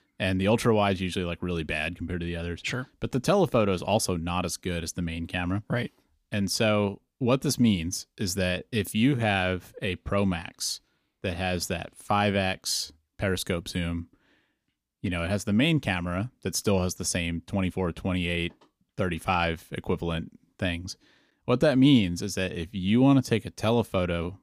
and the ultra wide is usually like really bad compared to the others sure but the telephoto is also not as good as the main camera right and so what this means is that if you have a pro max that has that 5x periscope zoom you know, it has the main camera that still has the same 24, 28, 35 equivalent things. What that means is that if you want to take a telephoto